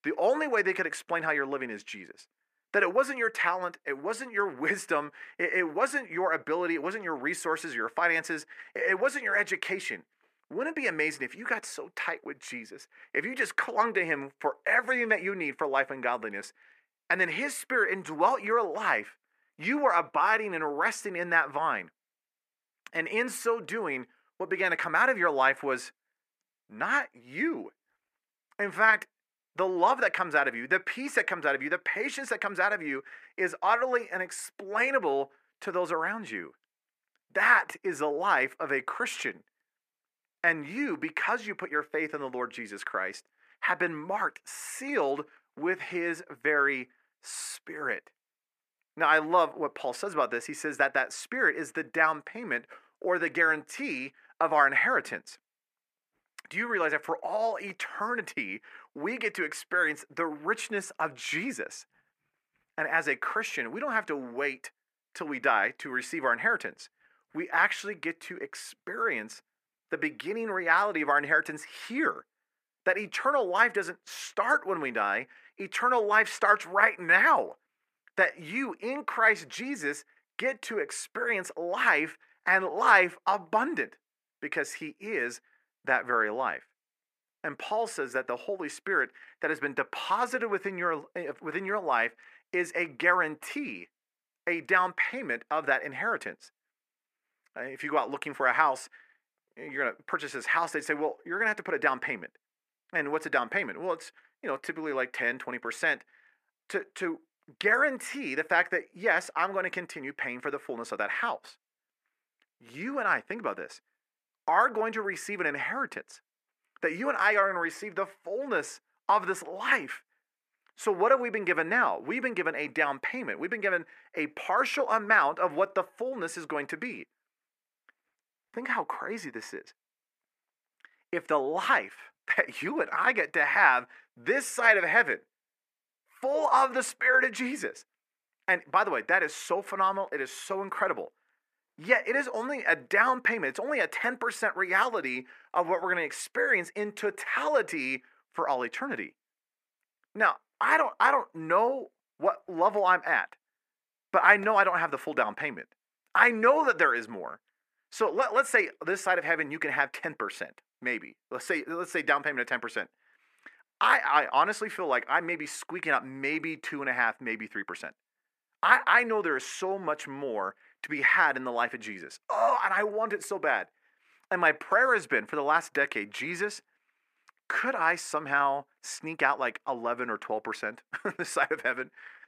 the only way they could explain how you're living is Jesus? That it wasn't your talent, it wasn't your wisdom, it, it wasn't your ability, it wasn't your resources, your finances, it, it wasn't your education. Wouldn't it be amazing if you got so tight with Jesus, if you just clung to him for everything that you need for life and godliness, and then his spirit indwelt your life, you were abiding and resting in that vine. And in so doing, what began to come out of your life was. Not you. In fact, the love that comes out of you, the peace that comes out of you, the patience that comes out of you, is utterly unexplainable to those around you. That is the life of a Christian. And you, because you put your faith in the Lord Jesus Christ, have been marked sealed with his very spirit. Now I love what Paul says about this. He says that that spirit is the down payment or the guarantee of our inheritance. Do you realize that for all eternity, we get to experience the richness of Jesus? And as a Christian, we don't have to wait till we die to receive our inheritance. We actually get to experience the beginning reality of our inheritance here. That eternal life doesn't start when we die, eternal life starts right now. That you in Christ Jesus get to experience life and life abundant because He is. That very life. And Paul says that the Holy Spirit that has been deposited within your, within your life is a guarantee, a down payment of that inheritance. If you go out looking for a house, you're going to purchase this house, they'd say, Well, you're going to have to put a down payment. And what's a down payment? Well, it's, you know, typically like 10, 20% to, to guarantee the fact that yes, I'm going to continue paying for the fullness of that house. You and I think about this are going to receive an inheritance that you and I are going to receive the fullness of this life. So what have we been given now? We've been given a down payment. We've been given a partial amount of what the fullness is going to be. Think how crazy this is. If the life that you and I get to have this side of heaven full of the spirit of Jesus. And by the way, that is so phenomenal, it is so incredible yet it is only a down payment it's only a 10% reality of what we're going to experience in totality for all eternity now i don't I don't know what level i'm at but i know i don't have the full down payment i know that there is more so let, let's say this side of heaven you can have 10% maybe let's say let's say down payment of 10% i, I honestly feel like i may be squeaking up maybe 2.5 maybe 3% i i know there is so much more to be had in the life of Jesus. Oh, and I want it so bad. And my prayer has been for the last decade, Jesus, could I somehow sneak out like 11 or 12% of the side of heaven